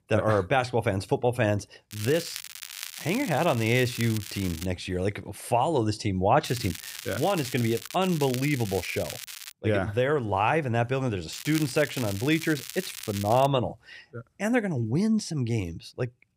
that are basketball fans, football fans, this hang your hat on the ASU team next year. Like, follow this team, watch this team. Yeah. One, it's going to be an unbelievable show. Like, yeah. if they're live in that building. There's a student section on bleachers. It's phenomenal. Yeah. And they're going to win some games. Like,